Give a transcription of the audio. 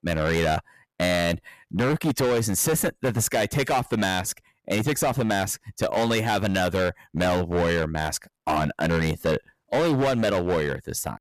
Minorita. and Nurky toys insistent that this guy take off the mask and he takes off the mask to only have another metal warrior mask on underneath it. only one metal warrior at this